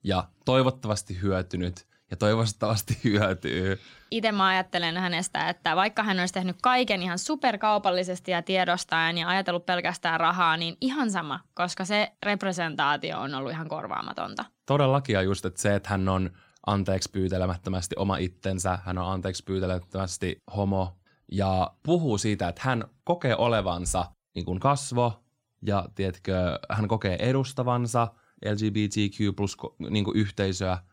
ja toivottavasti hyötynyt ja toivottavasti hyötyy. Itse mä ajattelen hänestä, että vaikka hän olisi tehnyt kaiken ihan superkaupallisesti ja tiedostaen ja ajatellut pelkästään rahaa, niin ihan sama, koska se representaatio on ollut ihan korvaamatonta. Todellakin just että se, että hän on anteeksi oma itsensä, hän on anteeksi homo ja puhuu siitä, että hän kokee olevansa niin kasvo ja tiedätkö, hän kokee edustavansa. LGBTQ plus yhteisöä.